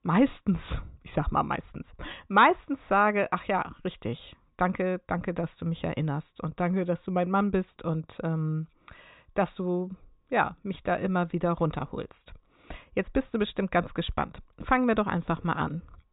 meistens, ich sage mal meistens, meistens sage, ach ja, richtig, danke, danke, dass du mich erinnerst und danke, dass du mein Mann bist und ähm, dass du ja, mich da immer wieder runterholst. Jetzt bist du bestimmt ganz gespannt. Fangen wir doch einfach mal an.